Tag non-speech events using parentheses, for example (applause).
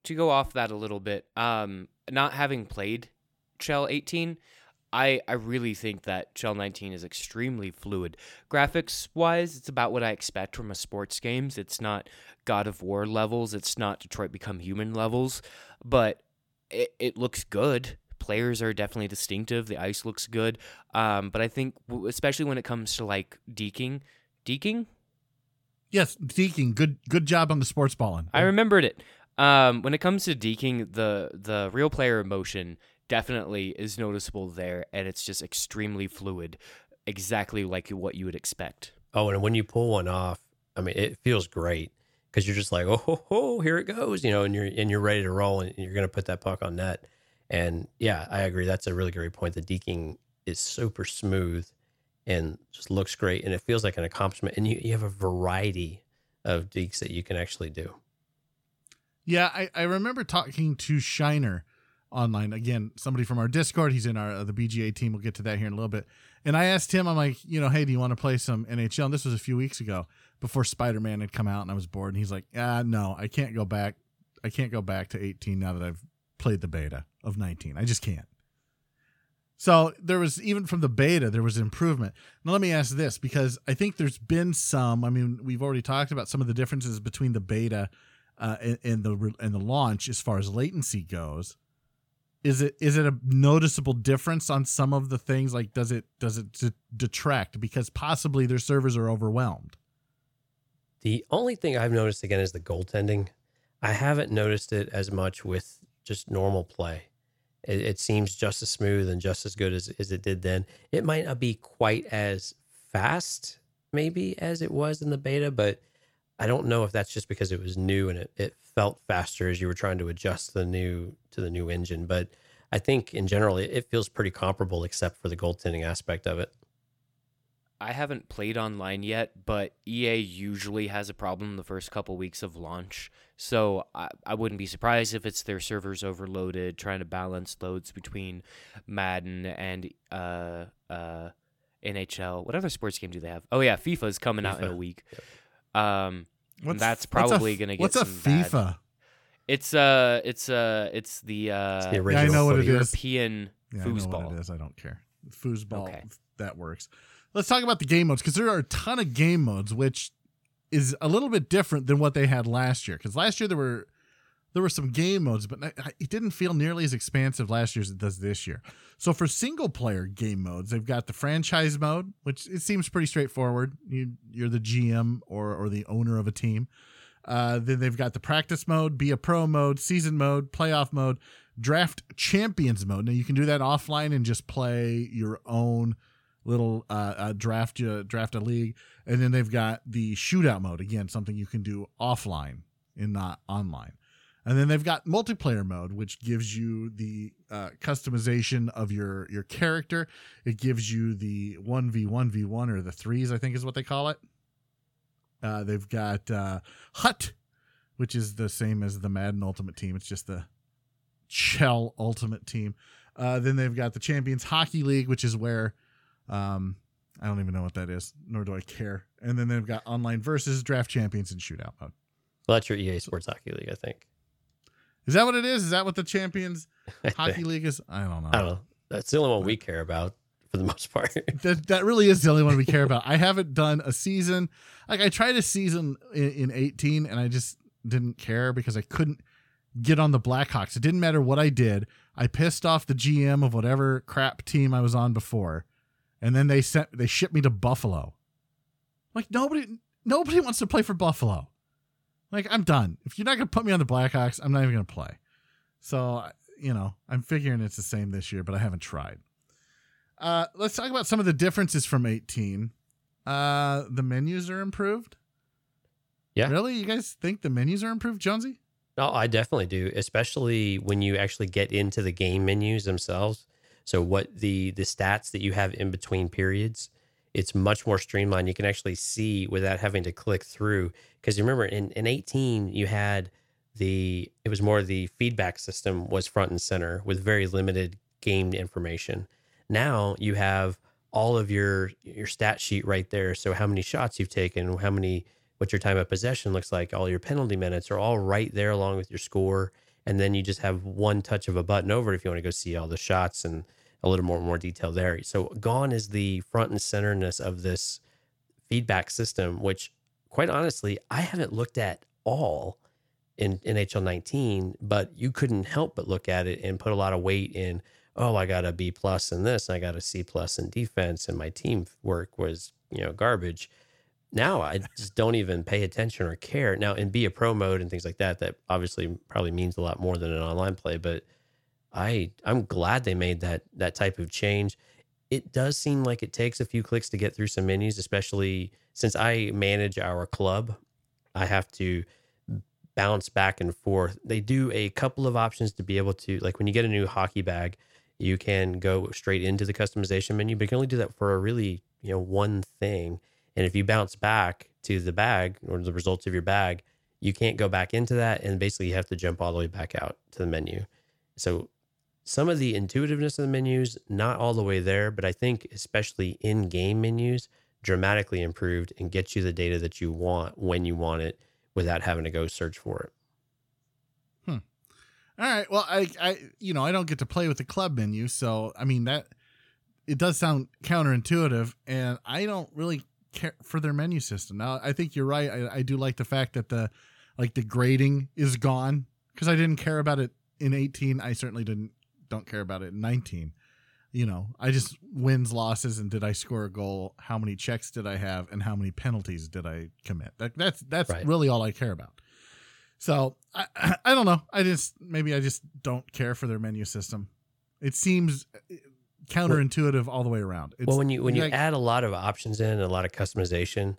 to go off that a little bit um not having played Shell 18 i i really think that shell 19 is extremely fluid graphics wise it's about what i expect from a sports game. it's not god of war levels it's not detroit become human levels but it, it looks good players are definitely distinctive the ice looks good um but i think especially when it comes to like deeking deeking yes deeking good good job on the sports balling i remembered it um when it comes to deeking the the real player emotion Definitely is noticeable there and it's just extremely fluid, exactly like what you would expect. Oh, and when you pull one off, I mean it feels great because you're just like, Oh, ho, ho, here it goes, you know, and you're and you're ready to roll and you're gonna put that puck on net. And yeah, I agree. That's a really great point. The deking is super smooth and just looks great and it feels like an accomplishment. And you, you have a variety of deeks that you can actually do. Yeah, I, I remember talking to Shiner. Online again, somebody from our Discord. He's in our uh, the BGA team. We'll get to that here in a little bit. And I asked him, I'm like, you know, hey, do you want to play some NHL? And this was a few weeks ago before Spider Man had come out, and I was bored. And he's like, ah, no, I can't go back. I can't go back to 18 now that I've played the beta of 19. I just can't. So there was even from the beta, there was improvement. Now let me ask this because I think there's been some. I mean, we've already talked about some of the differences between the beta uh, and the and the launch as far as latency goes. Is it is it a noticeable difference on some of the things? Like, does it does it detract? Because possibly their servers are overwhelmed. The only thing I've noticed again is the goaltending. I haven't noticed it as much with just normal play. It, it seems just as smooth and just as good as as it did then. It might not be quite as fast, maybe as it was in the beta, but. I don't know if that's just because it was new and it, it felt faster as you were trying to adjust the new to the new engine, but I think in general it feels pretty comparable except for the goaltending aspect of it. I haven't played online yet, but EA usually has a problem the first couple weeks of launch. So I, I wouldn't be surprised if it's their servers overloaded, trying to balance loads between Madden and uh, uh NHL. What other sports game do they have? Oh yeah, FIFA is coming FIFA. out in a week. Yep. Um, and that's probably going to get what's a some FIFA? Bad. It's uh, it's uh, it's the uh, it's the yeah, I know for what it is. European yeah, foosball. Yeah, I know what it is. I don't care. Foosball, okay. that works. Let's talk about the game modes because there are a ton of game modes, which is a little bit different than what they had last year because last year there were there were some game modes but it didn't feel nearly as expansive last year as it does this year so for single player game modes they've got the franchise mode which it seems pretty straightforward you, you're the gm or or the owner of a team uh, then they've got the practice mode be a pro mode season mode playoff mode draft champions mode now you can do that offline and just play your own little uh, uh, draft. Uh, draft a league and then they've got the shootout mode again something you can do offline and not online and then they've got multiplayer mode, which gives you the uh, customization of your, your character. It gives you the one v one v one or the threes, I think, is what they call it. Uh, they've got uh, hut, which is the same as the Madden Ultimate Team; it's just the Shell Ultimate Team. Uh, then they've got the Champions Hockey League, which is where um, I don't even know what that is, nor do I care. And then they've got online versus draft champions and shootout mode. Well, that's your EA Sports Hockey League, I think. Is that what it is? Is that what the Champions Hockey League is? I don't know. I don't. Know. That's the only one we care about for the most part. That that really is the only one we care about. I haven't done a season. Like I tried a season in eighteen, and I just didn't care because I couldn't get on the Blackhawks. It didn't matter what I did. I pissed off the GM of whatever crap team I was on before, and then they sent they shipped me to Buffalo. Like nobody, nobody wants to play for Buffalo. Like I'm done. If you're not gonna put me on the Blackhawks, I'm not even gonna play. So you know, I'm figuring it's the same this year, but I haven't tried. Uh, let's talk about some of the differences from 18. Uh, the menus are improved. Yeah, really? You guys think the menus are improved, Jonesy? Oh, no, I definitely do. Especially when you actually get into the game menus themselves. So what the the stats that you have in between periods it's much more streamlined you can actually see without having to click through because you remember in, in 18 you had the it was more the feedback system was front and center with very limited game information now you have all of your your stat sheet right there so how many shots you've taken how many what your time of possession looks like all your penalty minutes are all right there along with your score and then you just have one touch of a button over if you want to go see all the shots and a little more more detail there. So gone is the front and centerness of this feedback system, which quite honestly, I haven't looked at all in, in HL nineteen, but you couldn't help but look at it and put a lot of weight in, oh, I got a B plus in this, and I got a C plus in defense, and my team work was, you know, garbage. Now I just (laughs) don't even pay attention or care. Now in be a pro mode and things like that, that obviously probably means a lot more than an online play, but I, I'm glad they made that that type of change. It does seem like it takes a few clicks to get through some menus, especially since I manage our club. I have to bounce back and forth. They do a couple of options to be able to like when you get a new hockey bag, you can go straight into the customization menu, but you can only do that for a really you know one thing. And if you bounce back to the bag or the results of your bag, you can't go back into that, and basically you have to jump all the way back out to the menu. So some of the intuitiveness of the menus not all the way there but i think especially in game menus dramatically improved and gets you the data that you want when you want it without having to go search for it hmm. all right well I, I you know i don't get to play with the club menu so i mean that it does sound counterintuitive and i don't really care for their menu system now i think you're right i, I do like the fact that the like the grading is gone because i didn't care about it in 18 i certainly didn't don't care about it in 19 you know i just wins losses and did i score a goal how many checks did i have and how many penalties did i commit that, that's that's right. really all i care about so i i don't know i just maybe i just don't care for their menu system it seems counterintuitive well, all the way around it's, well when you when like, you add a lot of options in and a lot of customization